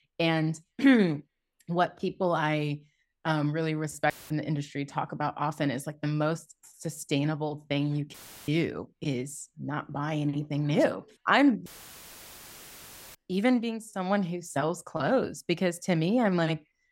and what people i um, really respected in the industry, talk about often is like the most sustainable thing you can do is not buy anything new. I'm very even being someone who sells clothes. Because to me, I'm like,